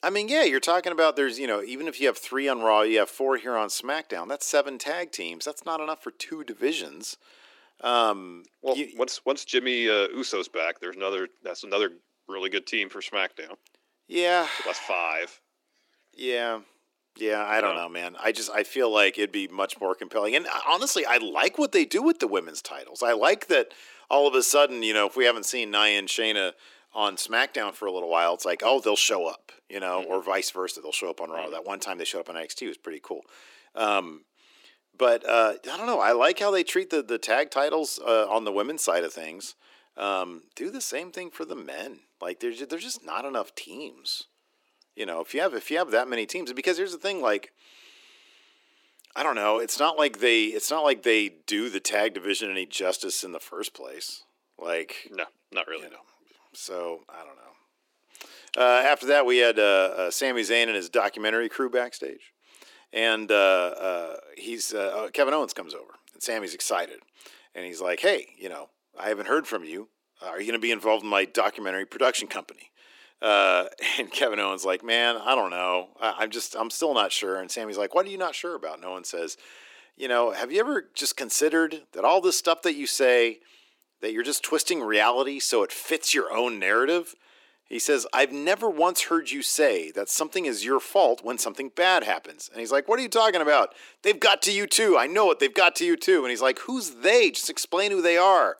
I mean yeah, you're talking about there's, you know, even if you have 3 on Raw, you have 4 here on SmackDown. That's seven tag teams. That's not enough for two divisions. Um Well, you, once once Jimmy uh, Uso's back, there's another that's another really good team for SmackDown. Yeah. Plus so five. Yeah. Yeah, I you don't know. know, man. I just I feel like it'd be much more compelling. And honestly, I like what they do with the women's titles. I like that all of a sudden, you know, if we haven't seen Nia and Shayna on smackdown for a little while it's like oh they'll show up you know mm-hmm. or vice versa they'll show up on raw that one time they showed up on NXT was pretty cool um, but uh, i don't know i like how they treat the the tag titles uh, on the women's side of things um, do the same thing for the men like there's are just not enough teams you know if you have if you have that many teams because here's the thing like i don't know it's not like they it's not like they do the tag division any justice in the first place like no not really you no know. So I don't know. Uh, after that, we had uh, uh, Sammy Zayn and his documentary crew backstage, and uh, uh, he's, uh, Kevin Owens comes over, and Sammy's excited, and he's like, "Hey, you know, I haven't heard from you. Are you gonna be involved in my documentary production company?" Uh, and Kevin Owens like, "Man, I don't know. I, I'm just, I'm still not sure." And Sammy's like, "What are you not sure about?" No one says, "You know, have you ever just considered that all this stuff that you say." That you're just twisting reality so it fits your own narrative. He says, I've never once heard you say that something is your fault when something bad happens. And he's like, What are you talking about? They've got to you too. I know what they've got to you too. And he's like, Who's they? Just explain who they are.